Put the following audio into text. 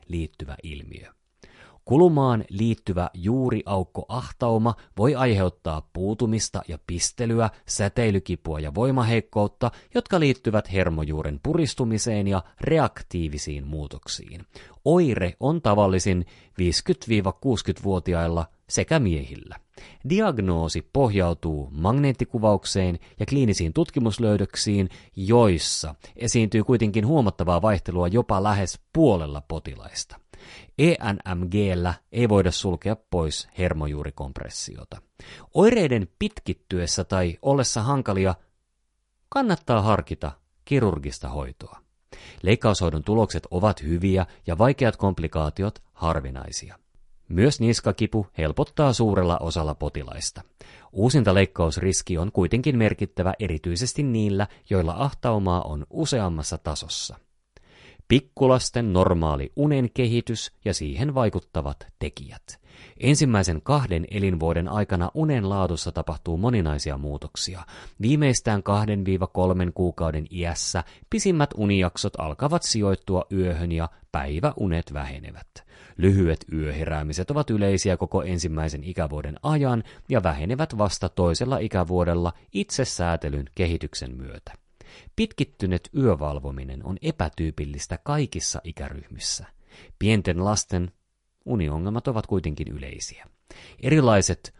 liittyvä ilmiö. Kulumaan liittyvä juuri ahtauma voi aiheuttaa puutumista ja pistelyä, säteilykipua ja voimaheikkoutta, jotka liittyvät hermojuuren puristumiseen ja reaktiivisiin muutoksiin. Oire on tavallisin 50-60-vuotiailla sekä miehillä. Diagnoosi pohjautuu magneettikuvaukseen ja kliinisiin tutkimuslöydöksiin, joissa esiintyy kuitenkin huomattavaa vaihtelua jopa lähes puolella potilaista. ENMG ei voida sulkea pois hermojuurikompressiota. Oireiden pitkittyessä tai ollessa hankalia kannattaa harkita kirurgista hoitoa. Leikkaushoidon tulokset ovat hyviä ja vaikeat komplikaatiot harvinaisia. Myös niskakipu helpottaa suurella osalla potilaista. Uusinta leikkausriski on kuitenkin merkittävä erityisesti niillä, joilla ahtaumaa on useammassa tasossa. Pikkulasten normaali unen kehitys ja siihen vaikuttavat tekijät. Ensimmäisen kahden elinvuoden aikana unen laadussa tapahtuu moninaisia muutoksia. Viimeistään 2-3 kuukauden iässä pisimmät unijaksot alkavat sijoittua yöhön ja päiväunet vähenevät. Lyhyet yöheräämiset ovat yleisiä koko ensimmäisen ikävuoden ajan ja vähenevät vasta toisella ikävuodella itsesäätelyn kehityksen myötä. Pitkittynyt yövalvominen on epätyypillistä kaikissa ikäryhmissä. Pienten lasten uniongelmat ovat kuitenkin yleisiä. Erilaiset